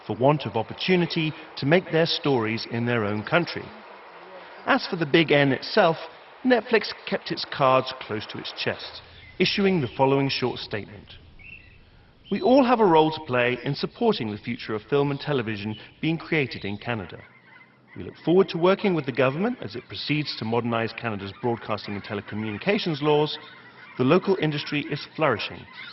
for want of opportunity to make their stories in their own country. As for the Big N itself, Netflix kept its cards close to its chest, issuing the following short statement We all have a role to play in supporting the future of film and television being created in Canada. We look forward to working with the government as it proceeds to modernise Canada's broadcasting and telecommunications laws. The local industry is flourishing.